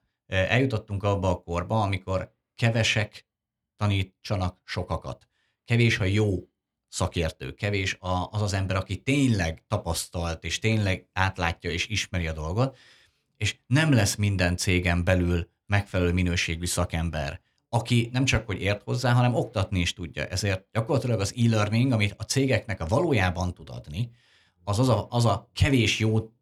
eljutottunk abba a korba, amikor kevesek tanítsanak sokakat kevés a jó szakértő, kevés az az ember, aki tényleg tapasztalt, és tényleg átlátja, és ismeri a dolgot, és nem lesz minden cégen belül megfelelő minőségű szakember, aki nem csak hogy ért hozzá, hanem oktatni is tudja. Ezért gyakorlatilag az e-learning, amit a cégeknek a valójában tud adni, az, az a, az a kevés jó